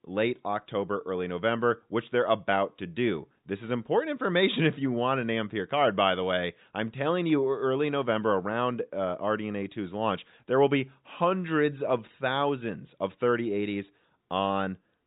late October, early November, which they're about to do. This is important information if you want an Ampere card, by the way. I'm telling you early November around uh, RDNA 2's launch, there will be hundreds of thousands of 3080s on